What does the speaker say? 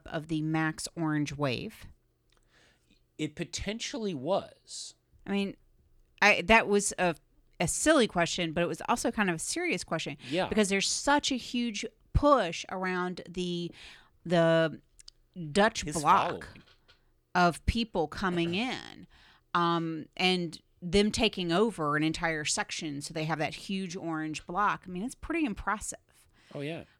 of the max orange wave? It potentially was. I mean, I, that was a, a silly question, but it was also kind of a serious question. Yeah. Because there's such a huge push around the the Dutch His block following. of people coming yeah. in um, and them taking over an entire section. So they have that huge orange block. I mean, it's pretty impressive. Oh, yeah.